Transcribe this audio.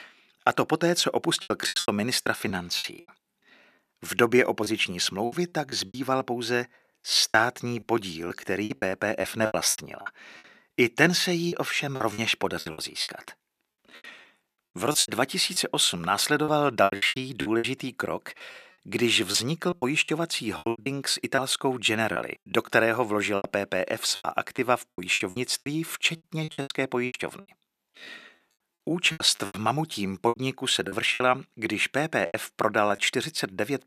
a to poté, co opustil křeslo ministra financí. V době opoziční smlouvy tak zbýval pouze státní podíl, který PPF nevlastnila. I ten se jí ovšem rovněž podařilo získat. V roce 2008 následoval další důležitý krok, když vznikl pojišťovací holding s italskou Generali, do kterého vložila PPF svá aktiva v pojišťovnictví, včetně české pojišťovny. Účast v mamutím podniku se dovršila, když PPF prodala